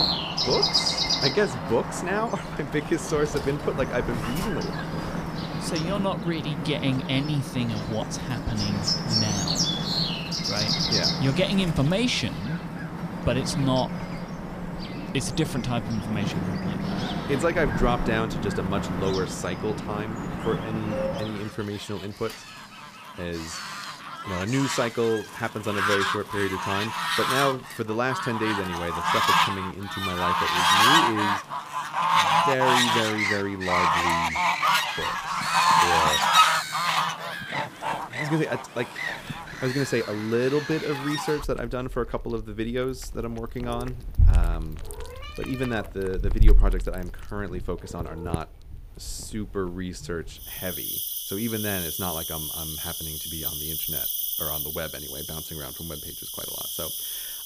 books. I guess books now are my biggest source of input. Like, I've been reading a lot more. So you're not really getting anything of what's happening now, right? Yeah. You're getting information, but it's not, it's a different type of information completely it's like i've dropped down to just a much lower cycle time for any any informational input as you know a new cycle happens on a very short period of time but now for the last 10 days anyway the stuff that's coming into my life that is new is very very very largely books or i was going to say like i was going to say a little bit of research that i've done for a couple of the videos that i'm working on um but even that, the, the video projects that I am currently focused on are not super research heavy. So even then, it's not like I'm I'm happening to be on the internet or on the web anyway, bouncing around from web pages quite a lot. So